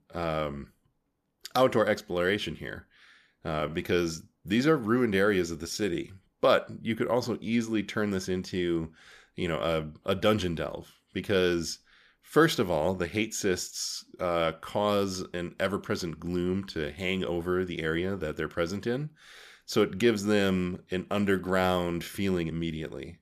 outdoor exploration here uh, because these are ruined areas of the city. But you could also easily turn this into you know a, a dungeon delve. Because first of all, the hate cysts uh, cause an ever-present gloom to hang over the area that they're present in, so it gives them an underground feeling immediately.